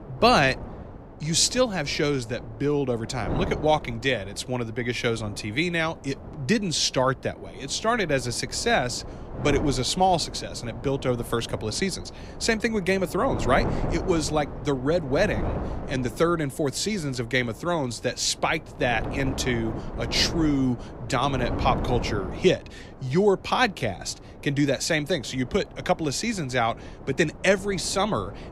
but you still have shows that build over time. Look at Walking Dead. It's one of the biggest shows on TV now. It didn't start that way, it started as a success. But it was a small success and it built over the first couple of seasons. Same thing with Game of Thrones, right? It was like the Red Wedding and the third and fourth seasons of Game of Thrones that spiked that into a true dominant pop culture hit. Your podcast can do that same thing. So you put a couple of seasons out, but then every summer,